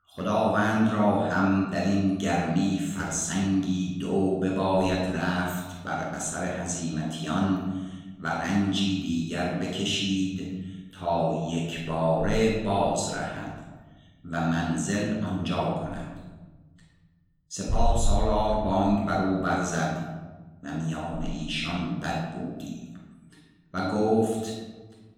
خداوند را هم در این گرمی فرسنگی دو بباید رفت بر اثر حزیمتیان و رنجی دیگر بکشید تا یک باره باز رهد و منزل آنجا کند سپاه سالار بانگ بر او برزد و میان ایشان بد بودی و گفت